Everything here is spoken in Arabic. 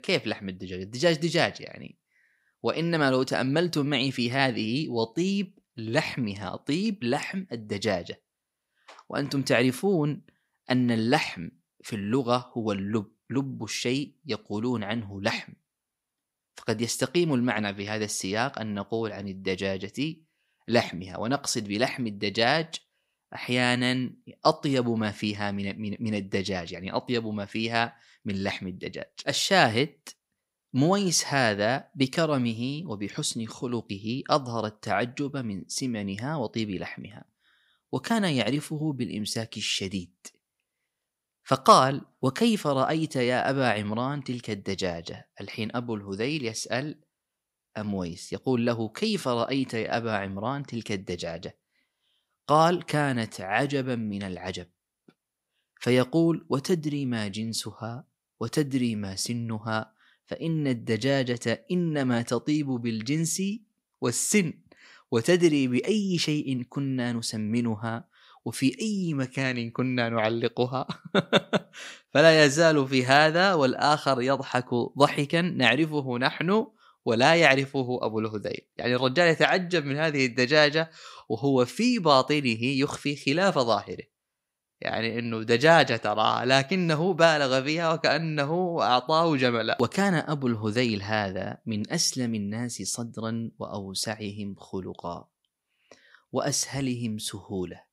كيف لحم الدجاج؟ الدجاج دجاج يعني. وانما لو تاملتم معي في هذه وطيب لحمها طيب لحم الدجاجه. وانتم تعرفون ان اللحم في اللغه هو اللب، لب الشيء يقولون عنه لحم. فقد يستقيم المعنى في هذا السياق أن نقول عن الدجاجة لحمها ونقصد بلحم الدجاج أحيانا أطيب ما فيها من الدجاج يعني أطيب ما فيها من لحم الدجاج الشاهد مويس هذا بكرمه وبحسن خلقه أظهر التعجب من سمنها وطيب لحمها وكان يعرفه بالإمساك الشديد فقال: وكيف رأيت يا ابا عمران تلك الدجاجه؟ الحين ابو الهذيل يسأل امويس يقول له كيف رأيت يا ابا عمران تلك الدجاجه؟ قال: كانت عجبا من العجب فيقول: وتدري ما جنسها؟ وتدري ما سنها؟ فإن الدجاجه انما تطيب بالجنس والسن، وتدري بأي شيء كنا نسمنها؟ وفي أي مكان كنا نعلقها فلا يزال في هذا والآخر يضحك ضحكا نعرفه نحن ولا يعرفه أبو الهذيل يعني الرجال يتعجب من هذه الدجاجة وهو في باطنه يخفي خلاف ظاهره يعني أنه دجاجة ترى لكنه بالغ فيها وكأنه أعطاه جملة وكان أبو الهذيل هذا من أسلم الناس صدرا وأوسعهم خلقا وأسهلهم سهوله